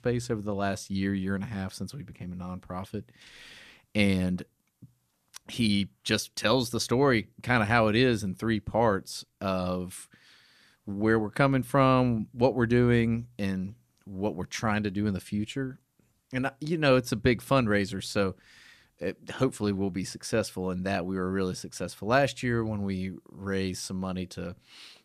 over the last year, year and a half since we became a nonprofit. And he just tells the story kind of how it is in three parts of where we're coming from, what we're doing, and what we're trying to do in the future. And, you know, it's a big fundraiser. So it, hopefully we'll be successful in that. We were really successful last year when we raised some money to